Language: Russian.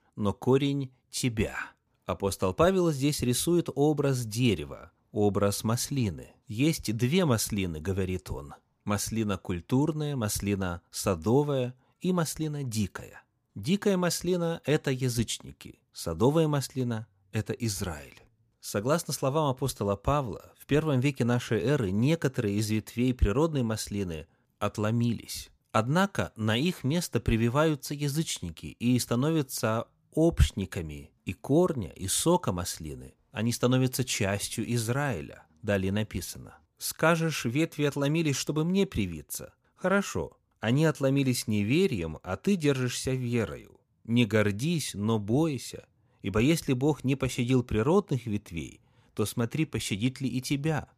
но корень тебя». Апостол Павел здесь рисует образ дерева, образ маслины. «Есть две маслины», — говорит он. «Маслина культурная, маслина садовая и маслина дикая». «Дикая маслина — это язычники, садовая маслина — это Израиль». Согласно словам апостола Павла, в первом веке нашей эры некоторые из ветвей природной маслины отломились. Однако на их место прививаются язычники и становятся общниками и корня, и сока маслины. Они становятся частью Израиля. Далее написано. «Скажешь, ветви отломились, чтобы мне привиться». Хорошо, они отломились неверием, а ты держишься верою. Не гордись, но бойся, Ибо если Бог не пощадил природных ветвей, то смотри, пощадит ли и тебя.